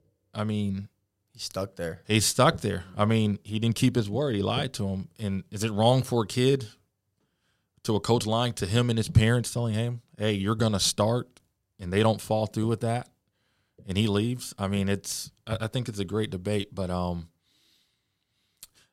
i mean He's stuck there He's stuck there i mean he didn't keep his word he lied to him and is it wrong for a kid to a coach lying to him and his parents telling him hey you're gonna start and they don't fall through with that and he leaves i mean it's i think it's a great debate but um